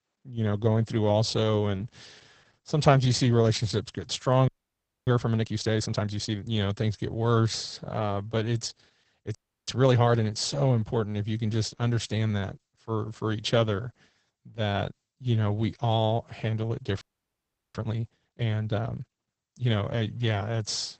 you know, going through also. And sometimes you see relationships get stronger from a NICU stay. Sometimes you see that, you know things get worse. Uh, but it's it's really hard, and it's so important if you can just understand that for, for each other, that you know we all handle it differently, and um, you know, it, yeah, it's